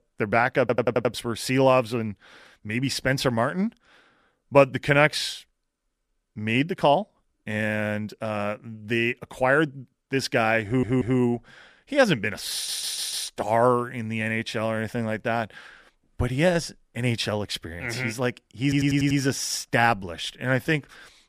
their backups were Seelovs and maybe Spencer Martin. But the Canucks made the call and uh, they acquired this guy who he hasn't been a star in the NHL or anything like that, but he has NHL experience. Mm-hmm. He's like, he's established. And I think